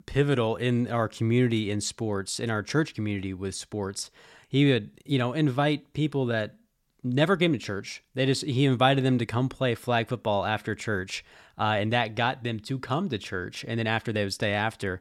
pivotal in our community in sports in our church community with sports he would you know invite people that never came to church they just he invited them to come play flag football after church uh, and that got them to come to church and then after they would stay after